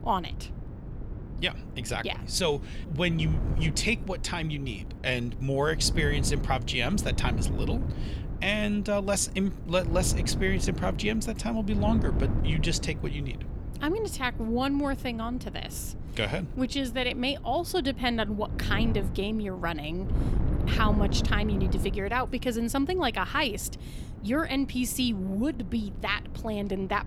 on it. Yeah. Exactly. Yeah. So when you you take what time you need, and more experienced improv GMs, that time is little, and uh, less imp- le- less experienced improv GMs, that time will be longer. But you just take what you need. I'm going to tack one more thing onto this. Go ahead. Which is that it may also depend on what kind of game you're running, how much time you need to figure it out. Because in something like a heist, your NPC would be that planned and that